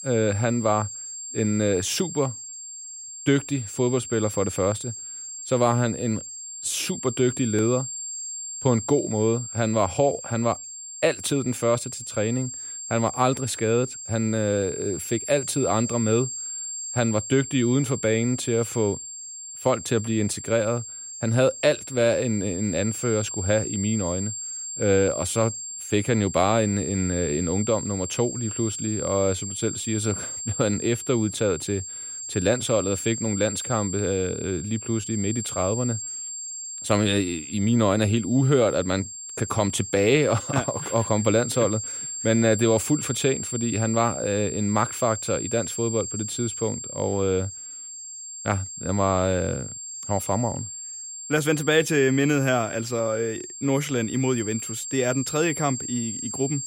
Uh, han var en uh, super dygtig fodboldspiller for det første. Så var han en super dygtig leder. På en god måde. Han var hård. Han var altid den første til træning. Han var aldrig skadet. Han øh, fik altid andre med. Han var dygtig uden for banen til at få folk til at blive integreret. Han havde alt, hvad en en anfører skulle have i mine øjne. Øh, og så fik han jo bare en, en, en ungdom nummer to lige pludselig. Og som du selv siger, så blev han efterudtaget til, til landsholdet og fik nogle landskampe øh, lige pludselig midt i 30'erne. Som i, i mine øjne er helt uhørt, at man kan komme tilbage og, ja. og komme på landsholdet. Men uh, det var fuldt fortjent, fordi han var uh, en magtfaktor i dansk fodbold på det tidspunkt. Og uh, ja, han var, uh, han var fremragende. Lad os vende tilbage til mindet her, altså uh, Nordsjælland imod Juventus. Det er den tredje kamp i, i gruppen.